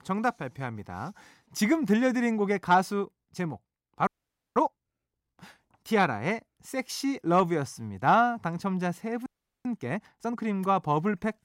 정답 발표합니다 지금 들려드린 곡의 가수 제목 바로 티아라의 섹시 러브였습니다. 당첨자 세 분께 선크림과 버블팩